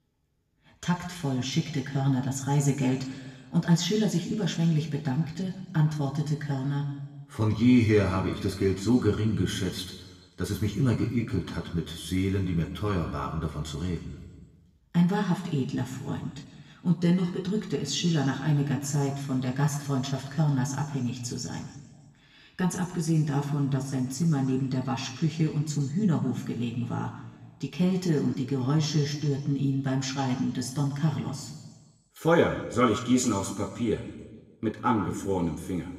Taktvoll schickte Körner das Reisegeld, und als Schiller sich überschwänglich bedankte, antwortete Körner Von jeher habe ich das Geld so gering geschätzt, dass es mich immer geekelt hat, mit Seelen, die mir teuer waren, davon zu reden. Ein wahrhaft edler Freund, und dennoch bedrückte es Schiller nach einiger Zeit, von der Gastfreundschaft Körners abhängig zu sein. Ganz abgesehen davon, dass sein Zimmer neben der Waschküche und zum Hühnerhof gelegen war, die Kälte und die Geräusche störten ihn beim Schreiben des Don Carlos. Feuer soll ich gießen aufs Papier. Mit angefrorenem Finger.